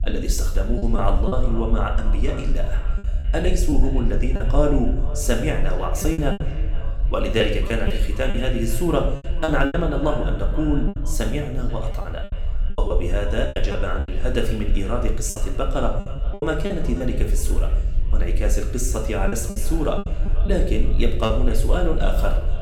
الذي استخدموه مع الله ومع أنبياء الله، أليسوا هم الذين قالوا: سمعنا وعصينا؟ ولذلك كان في ختام هذه السورة أن علمنا الله أن نقول: سمعنا وأطعنا، وهو بهذا أجاب عن الهدف من إيراد قصة البقرة ومكانة ذلك في السورة، وانعكاس القصة على اسم السورة، لكن يبقى هنا سؤال آخر